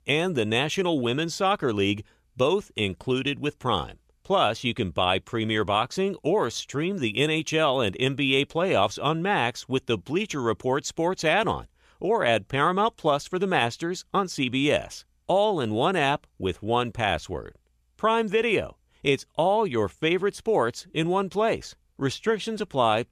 and the National Women's Soccer League, both included with Prime. Plus, you can buy Premier Boxing or stream the NHL and NBA playoffs on Max with the Bleacher Report Sports add-on or add Paramount Plus for the Masters on CBS all in one app with one password. Prime Video, it's all your favorite sports in one place. Restrictions apply.